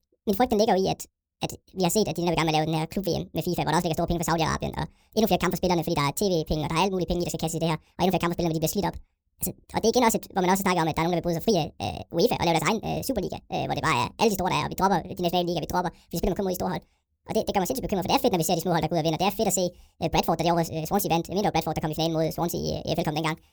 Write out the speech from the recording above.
min frygt den ligger jo i, at, at vi har set, at de gang med at lave den her klub-VM med FIFA, hvor der også ligger store penge fra Saudi-Arabien og endnu flere kampe for spillerne, fordi der er tv-penge, og der er alt muligt penge i, der skal kasse i det her, og endnu flere kampe for spillerne, hvor de bliver slidt op. Altså, og det er igen også et, hvor man også snakker om, at der er nogen, der vil bryde sig fri af UEFA og lave deres egen Superliga, hvor det bare er alle de store, der er, og vi dropper de nationale ligaer, vi dropper, fordi spiller man kun mod de store hold. Og det, det gør mig sindssygt bekymret, for det er fedt, når vi ser de små hold, der går ud og vinder. Det er fedt at se uh, Bradford, der derovre uh, Swansea vandt, mindre Bradford, der kom i finalen mod Swansea i ffl uh, den dengang.